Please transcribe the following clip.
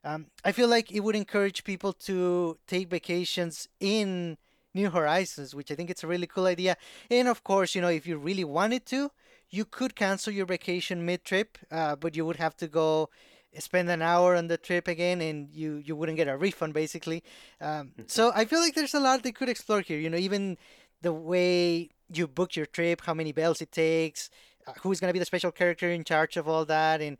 um, i feel like it would encourage people to take vacations in new horizons which i think it's a really cool idea and of course you know if you really wanted to you could cancel your vacation mid trip uh, but you would have to go Spend an hour on the trip again, and you you wouldn't get a refund, basically. Um, mm-hmm. So I feel like there's a lot they could explore here. You know, even the way you book your trip, how many bells it takes, uh, who is gonna be the special character in charge of all that, and